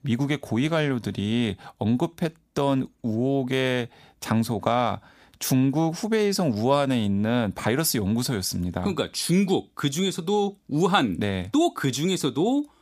미국의 고위관료들이 언급했 던 우혹의 장소가 중국 후베이성 우한에 있는 바이러스 연구소였습니다. 그러니까 중국 그 중에서도 우한, 네. 또그 중에서도